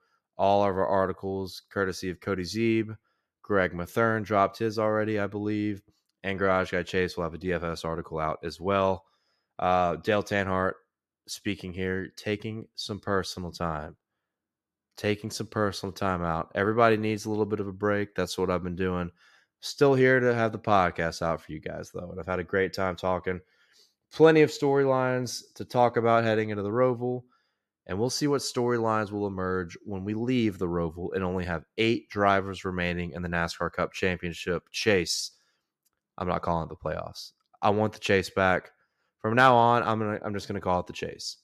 all of our articles courtesy of cody zeeb greg mathern dropped his already i believe and garage guy chase will have a dfs article out as well uh, dale tanhart speaking here taking some personal time taking some personal time out everybody needs a little bit of a break that's what i've been doing Still here to have the podcast out for you guys, though, and I've had a great time talking. Plenty of storylines to talk about heading into the Roval, and we'll see what storylines will emerge when we leave the Roval and only have eight drivers remaining in the NASCAR Cup Championship Chase. I'm not calling it the playoffs. I want the chase back from now on. I'm gonna. I'm just gonna call it the chase